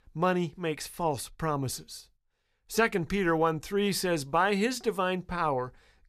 money makes false promises second peter one three says by his divine power